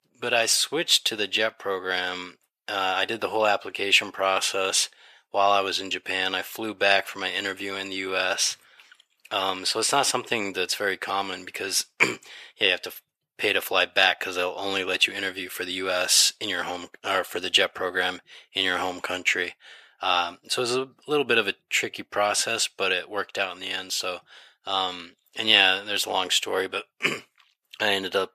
but I switched to the jet program. Uh, I did the whole application process while I was in Japan. I flew back for my interview in the U.S. Um, so it's not something that's very common because you have to. Pay to fly back because they'll only let you interview for the US in your home or for the jet program in your home country. Um, so it was a little bit of a tricky process, but it worked out in the end. So, um, and yeah, there's a long story, but I ended up